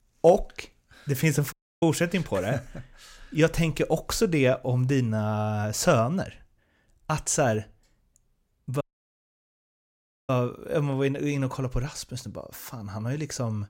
Och det finns en fortsättning på det. Jag tänker också det om dina söner. Att så här, man var inne och kollade på Rasmus och bara fan, han har ju liksom,